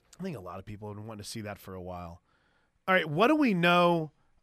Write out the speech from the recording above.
i think a lot of people have been wanting to see that for a while all right what do we know